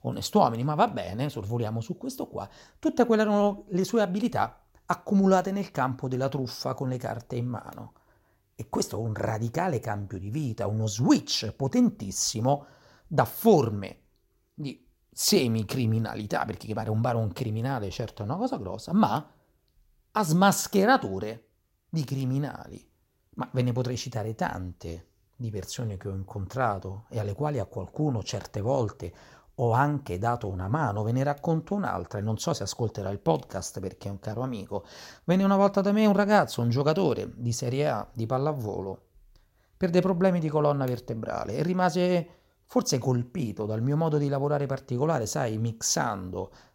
onestuomini ma va bene, sorvoliamo su questo qua, tutte quelle erano le sue abilità accumulate nel campo della truffa con le carte in mano. E questo è un radicale cambio di vita, uno switch potentissimo da forme di semicriminalità, perché chi pare un barone criminale certo è una cosa grossa, ma a smascheratore. Di criminali ma ve ne potrei citare tante di persone che ho incontrato e alle quali a qualcuno certe volte ho anche dato una mano ve ne racconto un'altra e non so se ascolterà il podcast perché è un caro amico venne una volta da me un ragazzo un giocatore di serie a di pallavolo per dei problemi di colonna vertebrale e rimase forse colpito dal mio modo di lavorare particolare sai mixando